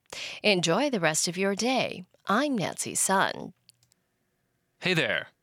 Enjoy the rest of your day. I'm Nancy Sun. Hey there.